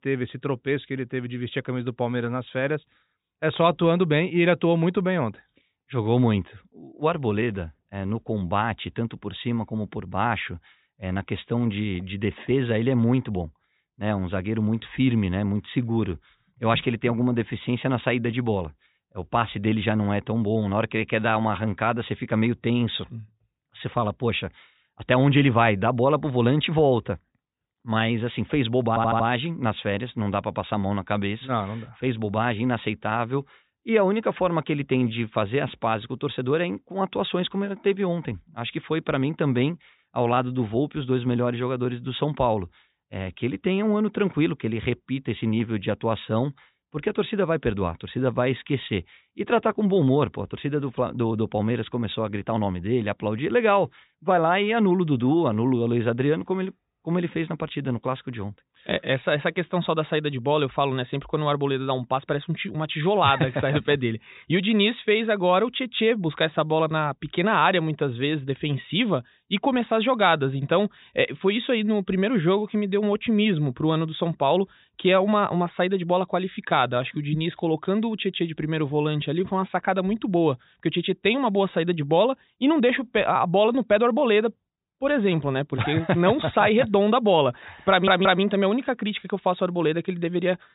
teve, esse tropeço que ele teve de vestir a camisa do Palmeiras nas férias, é só atuando bem. E ele atuou muito bem ontem. Jogou muito. O Arboleda, é, no combate, tanto por cima como por baixo, é, na questão de, de defesa, ele é muito bom. É né? um zagueiro muito firme, né? muito seguro. Eu acho que ele tem alguma deficiência na saída de bola. O passe dele já não é tão bom. Na hora que ele quer dar uma arrancada, você fica meio tenso. Você fala, poxa até onde ele vai dá bola pro volante e volta mas assim fez bobagem nas férias não dá para passar a mão na cabeça não não dá fez bobagem inaceitável e a única forma que ele tem de fazer as pazes com o torcedor é em, com atuações como ele teve ontem acho que foi para mim também ao lado do Volpe, os dois melhores jogadores do São Paulo é que ele tenha um ano tranquilo que ele repita esse nível de atuação porque a torcida vai perdoar, a torcida vai esquecer. E tratar com bom humor, pô. A torcida do, do, do Palmeiras começou a gritar o nome dele, aplaudir. Legal. Vai lá e anula o Dudu, anula o Luiz Adriano, como ele. Como ele fez na partida, no clássico de ontem. É, essa, essa questão só da saída de bola, eu falo, né? Sempre quando o arboleda dá um passo, parece um, uma tijolada que sai do pé dele. e o Diniz fez agora o Tietchan buscar essa bola na pequena área, muitas vezes, defensiva, e começar as jogadas. Então, é, foi isso aí no primeiro jogo que me deu um otimismo para o ano do São Paulo que é uma, uma saída de bola qualificada. Acho que o Diniz, colocando o Tietchan de primeiro volante ali, foi uma sacada muito boa. Porque o Tietchan tem uma boa saída de bola e não deixa pé, a bola no pé do arboleda. Por exemplo, né? Porque não sai redonda a bola. Para mim, também a única crítica que eu faço ao Arboleda é que ele deveria